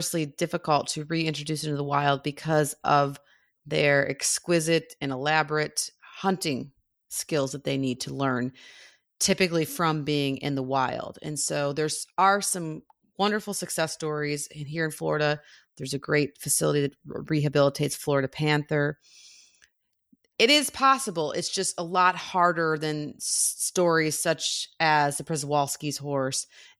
difficult to reintroduce into the wild because of their exquisite and elaborate Hunting skills that they need to learn, typically from being in the wild, and so there's are some wonderful success stories. And here in Florida, there's a great facility that rehabilitates Florida panther. It is possible; it's just a lot harder than s- stories such as the Przewalski's horse